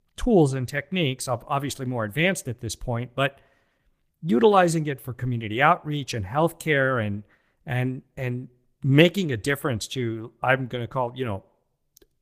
tools and techniques, of obviously more advanced at this point, but utilizing it for community outreach and healthcare and and and making a difference to i'm going to call you know